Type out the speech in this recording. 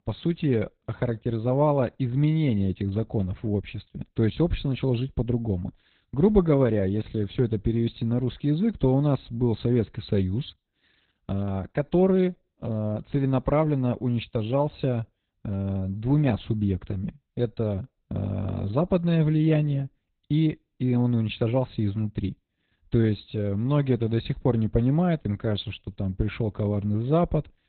по сути, охарактеризовало изменение этих законов в обществе. То есть общество начало жить по-другому. Грубо говоря, если все это перевести на русский язык, то у нас был Советский Союз, который целенаправленно уничтожался двумя субъектами. Это западное влияние и и он уничтожался изнутри. То есть многие это до сих пор не понимают. Им кажется, что там пришел коварный запад,